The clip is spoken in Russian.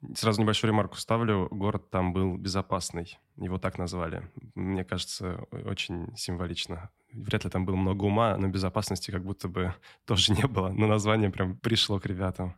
Сразу небольшую ремарку ставлю. Город там был безопасный. Его так назвали. Мне кажется, очень символично. Вряд ли там было много ума, но безопасности как будто бы тоже не было. Но название прям пришло к ребятам.